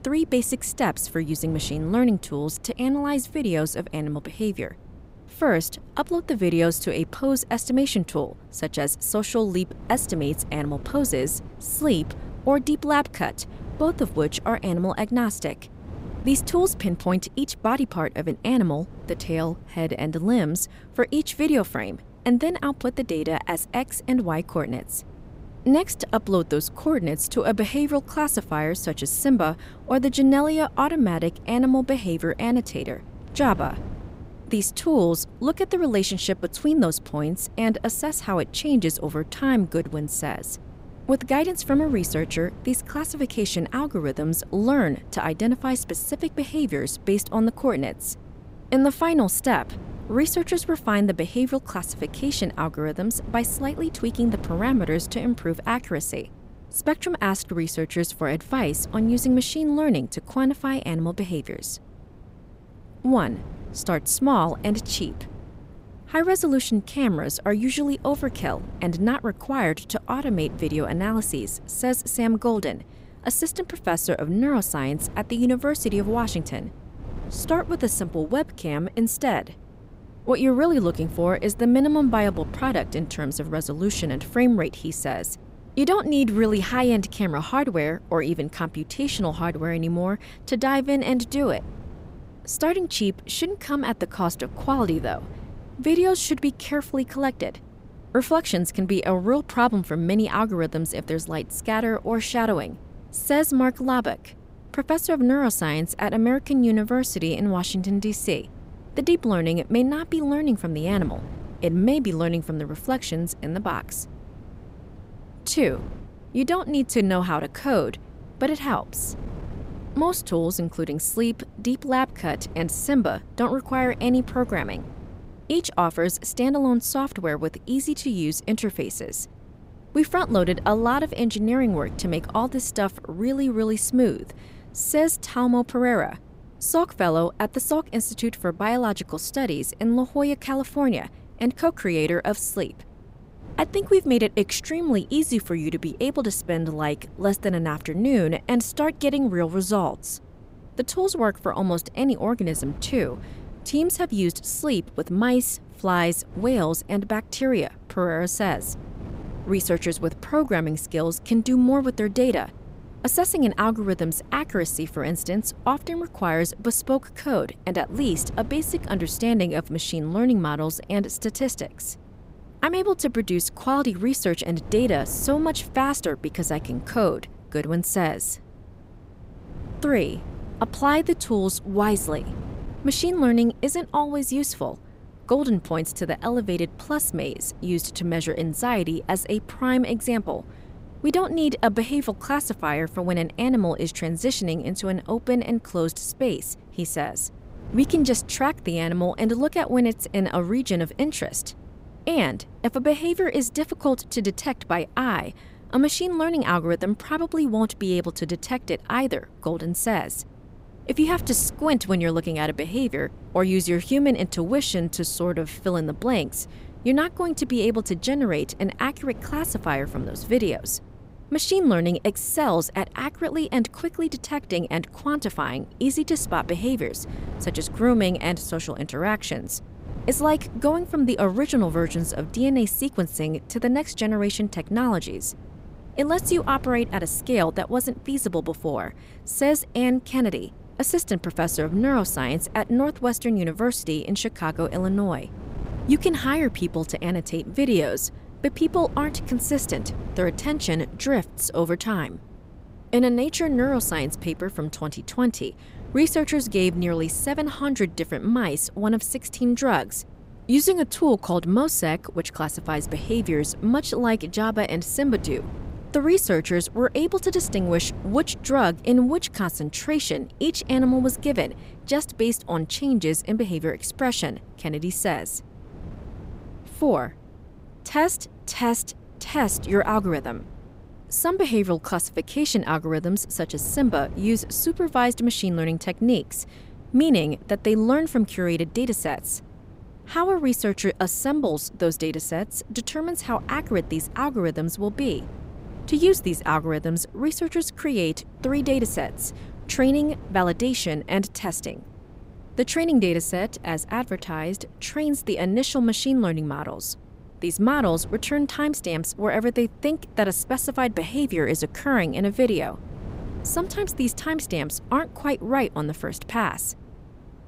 three basic steps for using machine learning tools to analyze videos of animal behavior. First, upload the videos to a pose estimation tool, such as Social Leap Estimates Animal Poses, Sleep, or Deep Lab Cut, both of which are animal agnostic. These tools pinpoint each body part of an animal. The tail, head, and limbs for each video frame, and then output the data as x and y coordinates. Next, upload those coordinates to a behavioral classifier such as Simba or the Genelia Automatic Animal Behavior Annotator (JABA). These tools look at the relationship between those points and assess how it changes over time. Goodwin says, with guidance from a researcher, these classification algorithms learn to identify specific behaviors based on the coordinates. In the final step, researchers refine the behavioral classification algorithms by slightly tweaking the parameters to improve accuracy. Spectrum asked researchers for advice on using machine learning to quantify animal behaviors. 1. Start small and cheap. High resolution cameras are usually overkill and not required to automate video analyses, says Sam Golden, assistant professor of neuroscience at the University of Washington. Start with a simple webcam instead. What you're really looking for is the minimum viable product in terms of resolution and frame rate, he says. You don't need really high end camera hardware or even computational hardware anymore to dive in and do it. Starting cheap shouldn't come at the cost of quality, though. Videos should be carefully collected. Reflections can be a real problem for many algorithms if there's light scatter or shadowing, says Mark Labach. Professor of Neuroscience at American University in Washington, D.C. The deep learning may not be learning from the animal, it may be learning from the reflections in the box. 2. You don't need to know how to code, but it helps. Most tools, including Sleep, Deep Lab Cut, and Simba, don't require any programming. Each offers standalone software with easy to use interfaces. We front loaded a lot of engineering work to make all this stuff really, really smooth. Says Talmo Pereira, Salk Fellow at the Salk Institute for Biological Studies in La Jolla, California, and co creator of Sleep. I think we've made it extremely easy for you to be able to spend like less than an afternoon and start getting real results. The tools work for almost any organism, too. Teams have used sleep with mice, flies, whales, and bacteria, Pereira says. Researchers with programming skills can do more with their data. Assessing an algorithm's accuracy, for instance, often requires bespoke code and at least a basic understanding of machine learning models and statistics. I'm able to produce quality research and data so much faster because I can code, Goodwin says. 3. Apply the tools wisely. Machine learning isn't always useful. Golden points to the elevated plus maze used to measure anxiety as a prime example. We don't need a behavioral classifier for when an animal is transitioning into an open and closed space, he says. We can just track the animal and look at when it's in a region of interest. And, if a behavior is difficult to detect by eye, a machine learning algorithm probably won't be able to detect it either, Golden says. If you have to squint when you're looking at a behavior, or use your human intuition to sort of fill in the blanks, you're not going to be able to generate an accurate classifier from those videos machine learning excels at accurately and quickly detecting and quantifying easy-to-spot behaviors such as grooming and social interactions it's like going from the original versions of dna sequencing to the next generation technologies it lets you operate at a scale that wasn't feasible before says anne kennedy assistant professor of neuroscience at northwestern university in chicago illinois you can hire people to annotate videos but people aren't consistent their attention drifts over time. In a Nature Neuroscience paper from 2020, researchers gave nearly 700 different mice one of 16 drugs. Using a tool called Mosec, which classifies behaviors much like JABA and Simba do, the researchers were able to distinguish which drug in which concentration each animal was given just based on changes in behavior expression, Kennedy says. Four, test, test, test. Test your algorithm. Some behavioral classification algorithms, such as Simba, use supervised machine learning techniques, meaning that they learn from curated datasets. How a researcher assembles those datasets determines how accurate these algorithms will be. To use these algorithms, researchers create three datasets training, validation, and testing. The training dataset, as advertised, trains the initial machine learning models. These models return timestamps wherever they think that a specified behavior is occurring in a video. Sometimes these timestamps aren't quite right on the first pass.